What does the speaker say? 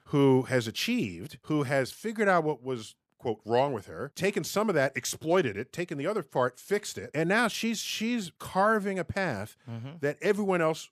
who has achieved, who has figured out what was quote wrong with her taken some of that exploited it taken the other part fixed it and now she's she's carving a path mm-hmm. that everyone else